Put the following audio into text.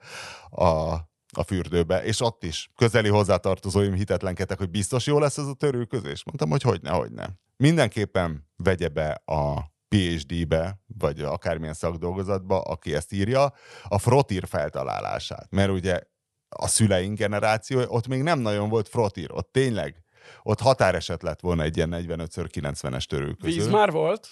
a, a fürdőbe, és ott is közeli hozzátartozóim hitetlenkedtek, hogy biztos jó lesz ez a törőközés. Mondtam, hogy hogy hogyne. hogyne. Mindenképpen vegye be a PhD-be, vagy akármilyen szakdolgozatba, aki ezt írja, a frottír feltalálását. Mert ugye a szüleink generációja, ott még nem nagyon volt Frotír Ott tényleg, ott határeset lett volna egy ilyen 45 90 es törőköző. Víz már volt?